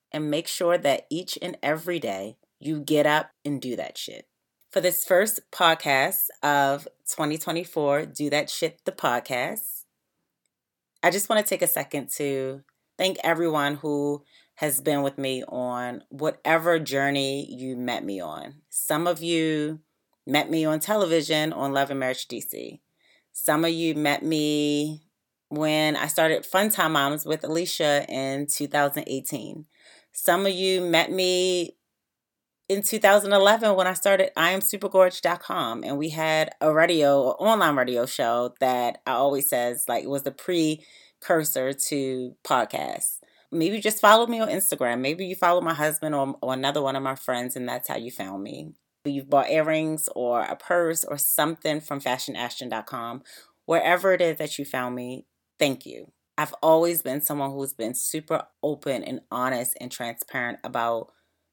And make sure that each and every day you get up and do that shit. For this first podcast of 2024, Do That Shit the podcast, I just want to take a second to. Thank everyone who has been with me on whatever journey you met me on. Some of you met me on television on Love and Marriage DC. Some of you met me when I started Funtime Moms with Alicia in 2018. Some of you met me in 2011 when I started IamSuperGorge.com. And we had a radio, online radio show that I always says, like, it was the pre- cursor to podcasts. Maybe you just follow me on Instagram. Maybe you follow my husband or, or another one of my friends and that's how you found me. You've bought earrings or a purse or something from fashionashton.com. Wherever it is that you found me, thank you. I've always been someone who's been super open and honest and transparent about